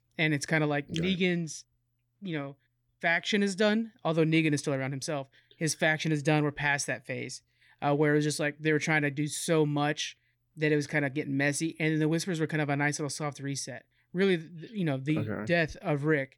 and it's kind of like yeah. Negan's, you know, faction is done. Although Negan is still around himself, his faction is done. We're past that phase, uh, where it was just like they were trying to do so much that it was kind of getting messy and the whispers were kind of a nice little soft reset. Really you know the okay. death of Rick